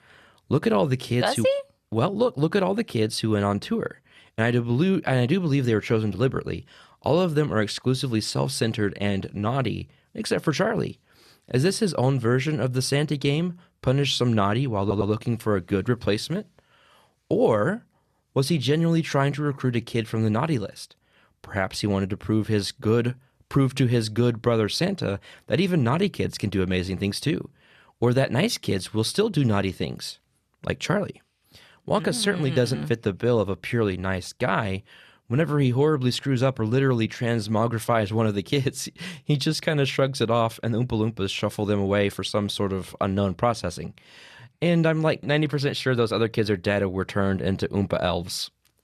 Look at all the kids Does who he? well look look at all the kids who went on tour. And I, do believe, and I do believe they were chosen deliberately. All of them are exclusively self-centered and naughty, except for Charlie. Is this his own version of the Santa game—punish some naughty while looking for a good replacement? Or was he genuinely trying to recruit a kid from the naughty list? Perhaps he wanted to prove his good, prove to his good brother Santa that even naughty kids can do amazing things too, or that nice kids will still do naughty things, like Charlie. Wonka mm-hmm. certainly doesn't fit the bill of a purely nice guy. Whenever he horribly screws up or literally transmogrifies one of the kids, he just kind of shrugs it off and the Oompa Loompas shuffle them away for some sort of unknown processing. And I'm like 90% sure those other kids are dead or were turned into Oompa Elves.